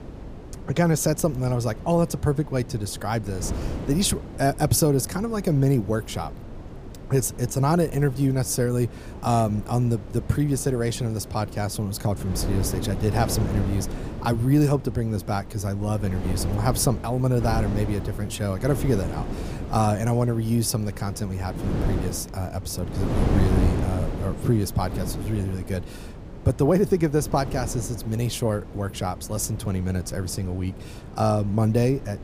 i kind of said something that i was like oh that's a perfect way to describe this that each episode is kind of like a mini workshop it's it's not an interview necessarily. Um, on the, the previous iteration of this podcast, when it was called From Studio Stage, I did have some interviews. I really hope to bring this back because I love interviews and we'll have some element of that or maybe a different show. I got to figure that out. Uh, and I want to reuse some of the content we had from the previous uh, episode because it was really, uh, our previous podcast was really, really good. But the way to think of this podcast is it's many short workshops, less than 20 minutes every single week. Uh, Monday at